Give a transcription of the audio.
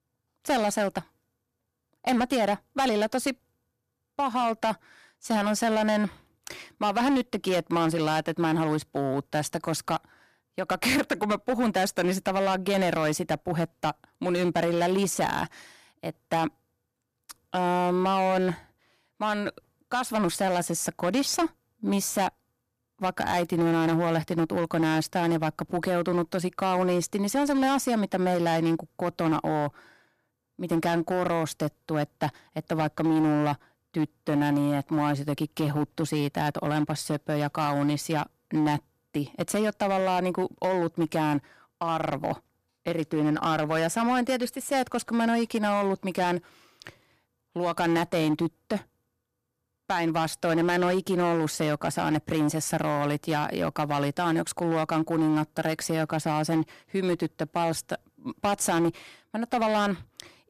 sellaiselta. En mä tiedä, välillä tosi pahalta. Sehän on sellainen, mä oon vähän nytkin, että mä oon sillä lailla, että mä en haluaisi puhua tästä, koska joka kerta kun mä puhun tästä, niin se tavallaan generoi sitä puhetta mun ympärillä lisää. Että äh, mä, oon, mä oon kasvanut sellaisessa kodissa missä vaikka äitini on aina huolehtinut ulkonäöstään ja vaikka pukeutunut tosi kauniisti, niin se on semmoinen asia, mitä meillä ei niin kuin kotona ole mitenkään korostettu, että, että, vaikka minulla tyttönä, niin että mua olisi jotenkin kehuttu siitä, että olenpa söpö ja kaunis ja nätti. Että se ei ole tavallaan niin kuin ollut mikään arvo, erityinen arvo. Ja samoin tietysti se, että koska mä en ole ikinä ollut mikään luokan nätein tyttö, Päinvastoin, ja mä en ole ikin ollut se, joka saa ne prinsessaroolit ja joka valitaan joku luokan kuningattareksi joka saa sen hymytyttö patsaan. Niin mä en ole tavallaan